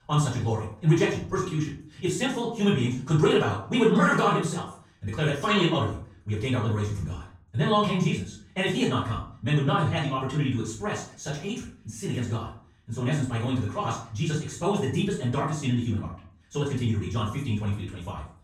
on such a glory in rejection, in persecution. If sinful human beings could bring it about, we would murder God Himself. And declare that finally and utterly we have gained our liberation from God. And then along came Jesus. And if he had not come, men would not have had the opportunity to express such hatred and sin against God. And so, in essence, by going to the cross, Jesus exposed the deepest and darkest sin in the human heart. So let's continue to read John 15, 23 to 25.